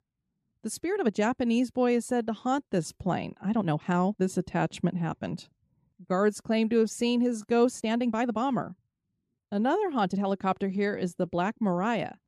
The spirit of a Japanese boy is said to haunt this plane. I don't know how this attachment happened. Guards claim to have seen his ghost standing by the bomber. Another haunted helicopter here is the Black Mariah,